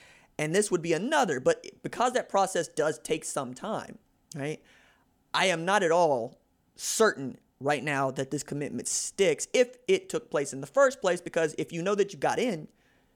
And this would be another, but because that process does take some time, right? I am not at all certain right now that this commitment sticks if it took place in the first place. Because if you know that you got in,